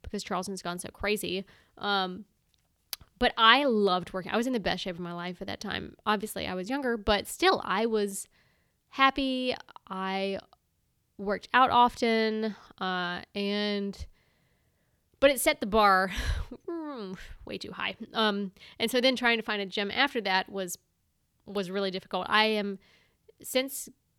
because Charleston's gone so crazy. Um, but I loved working. I was in the best shape of my life at that time. Obviously, I was younger, but still, I was happy. I worked out often. Uh, and. But it set the bar way too high. Um, and so then trying to find a gym after that was was really difficult. I am since